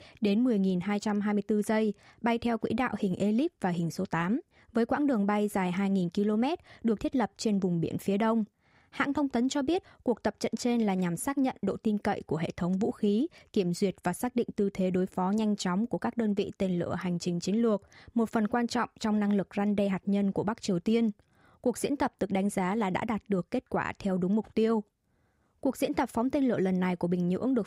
đến 10.224 giây, bay theo quỹ đạo hình elip và hình số 8, với quãng đường bay dài 2.000 km được thiết lập trên vùng biển phía đông. Hãng thông tấn cho biết cuộc tập trận trên là nhằm xác nhận độ tin cậy của hệ thống vũ khí, kiểm duyệt và xác định tư thế đối phó nhanh chóng của các đơn vị tên lửa hành trình chiến lược, một phần quan trọng trong năng lực răn đe hạt nhân của Bắc Triều Tiên cuộc diễn tập được đánh giá là đã đạt được kết quả theo đúng mục tiêu. Cuộc diễn tập phóng tên lửa lần này của Bình Nhưỡng